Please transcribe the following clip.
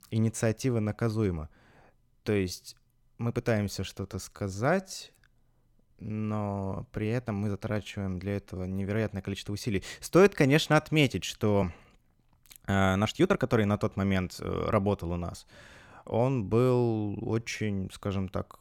Инициатива наказуема. То есть мы пытаемся что-то сказать, но при этом мы затрачиваем для этого невероятное количество усилий. Стоит, конечно, отметить, что э, наш тьютор, который на тот момент э, работал у нас, он был очень, скажем так,